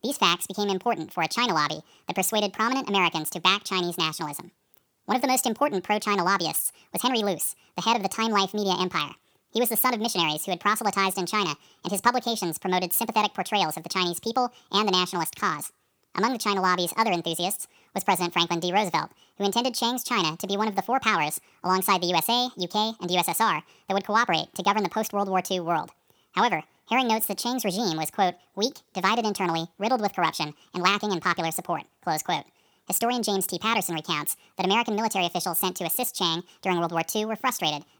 These facts became important for a China lobby that persuaded prominent Americans to back Chinese nationalism. One of the most important pro-China lobbyists was Henry Luce, the head of the Time-Life media empire. He was the son of missionaries who had proselytized in China. And his publications promoted sympathetic portrayals of the Chinese people and the nationalist cause. Among the China lobby's other enthusiasts was President Franklin D. Roosevelt, who intended Chiang's China to be one of the four powers, alongside the USA, UK, and USSR, that would cooperate to govern the post World War II world. However, Herring notes that Chiang's regime was, quote, weak, divided internally, riddled with corruption. And lacking in popular support. Quote. Historian James T. Patterson recounts that American military officials sent to assist Chang during World War II were frustrated